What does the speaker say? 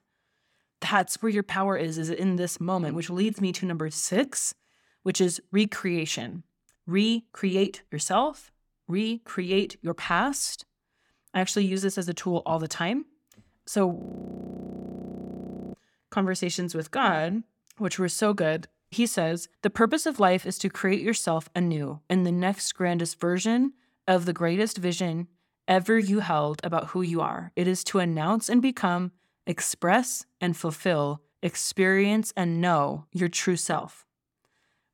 That's where your power is, is in this moment, which leads me to number 6, which is recreation. Recreate yourself. Recreate your past. I actually use this as a tool all the time. So, Conversations with God, which were so good, he says, The purpose of life is to create yourself anew in the next grandest version of the greatest vision ever you held about who you are. It is to announce and become, express and fulfill, experience and know your true self.